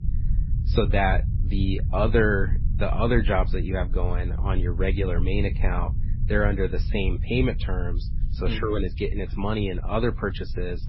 so that the other the other jobs that you have going on your regular main account, they're under the same payment terms. So Sherwin mm-hmm. is getting its money in other purchases,